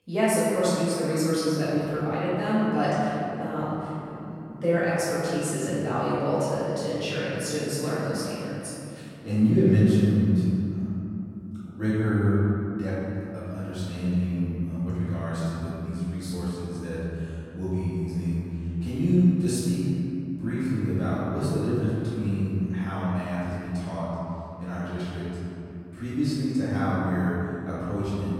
yes, of course, use the resources that we've provided them, but um, their expertise is invaluable to to ensuring that students learn those standards. And you had mentioned um, rigor depth of understanding um, with regards to the, these resources that we'll be using can you just speak briefly about what's the difference between how math has been taught in our district previously to how we're approaching it